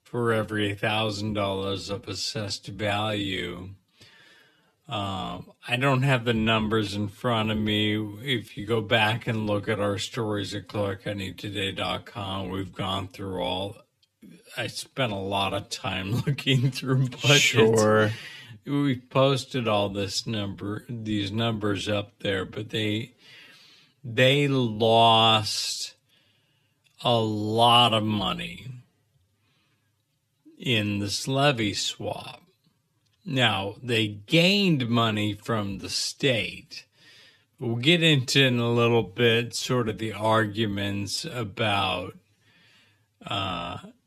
For every thousand dollars of assessed value, uh, I don't have the numbers in front of me. If you go back and look at our stories at ClarkCountyToday.com, we've gone through all. I spent a lot of time looking through. Budgets. Sure, we've posted all this number, these numbers up there, but they they lost a lot of money in this levy swap. Now they gained money from the state. We'll get into in a little bit, sort of the arguments about.